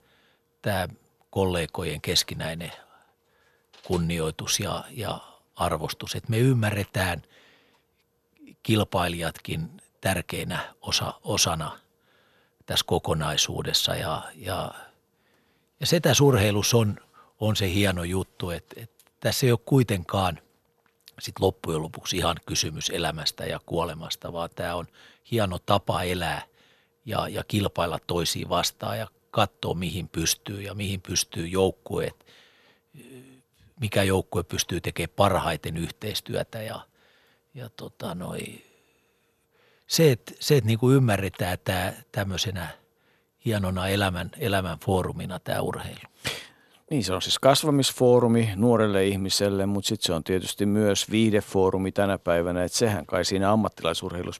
tämä, kollegojen keskinäinen kunnioitus ja, ja arvostus, että me ymmärretään kilpailijatkin tärkeinä osa, osana – tässä kokonaisuudessa. Ja, ja, ja se tässä urheilussa on, on se hieno juttu, että, että, tässä ei ole kuitenkaan sitten loppujen lopuksi ihan kysymys elämästä ja kuolemasta, vaan tämä on hieno tapa elää ja, ja, kilpailla toisiin vastaan ja katsoa, mihin pystyy ja mihin pystyy joukkueet, mikä joukkue pystyy tekemään parhaiten yhteistyötä. Ja, ja tota noi, se, että, se, että niin kuin ymmärretään tämä tämmöisenä hienona elämän, elämän foorumina tämä urheilu. Niin, se on siis kasvamisfoorumi nuorelle ihmiselle, mutta sitten se on tietysti myös viidefoorumi tänä päivänä. että Sehän kai siinä